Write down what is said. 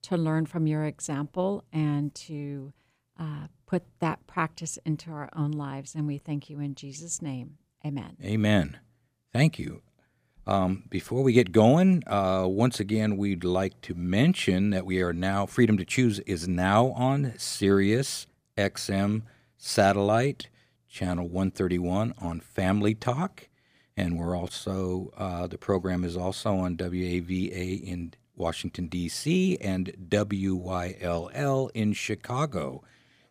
To learn from your example and to uh, put that practice into our own lives, and we thank you in Jesus' name, Amen. Amen. Thank you. Um, before we get going, uh, once again, we'd like to mention that we are now Freedom to Choose is now on Sirius XM Satellite Channel One Thirty One on Family Talk, and we're also uh, the program is also on WAVA in Washington, D.C., and WYLL in Chicago.